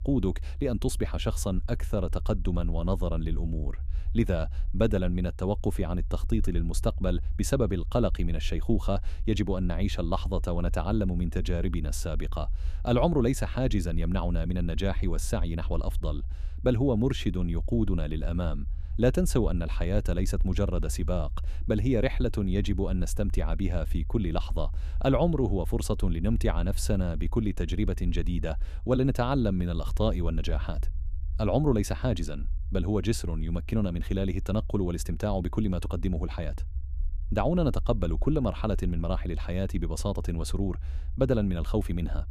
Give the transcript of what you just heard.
لأن تصبح شخصا أكثر تقدما ونظرا للأمور لذا بدلا من التوقف عن التخطيط للمستقبل بسبب القلق من الشيخوخة يجب أن نعيش اللحظة ونتعلم من تجاربنا السابقة العمر ليس حاجزا يمنعنا من النجاح والسعي نحو أفضل، بل هو مرشد يقودنا للأمام. لا تنسوا أن الحياة ليست مجرد سباق، بل هي رحلة يجب أن نستمتع بها في كل لحظة. العمر هو فرصة لنمتع نفسنا بكل تجربة جديدة ولنتعلم من الأخطاء والنجاحات. العمر ليس حاجزاً، بل هو جسر يمكننا من خلاله التنقل والاستمتاع بكل ما تقدمه الحياة. دعونا نتقبل كل مرحلة من مراحل الحياة ببساطة وسرور بدلاً من الخوف منها.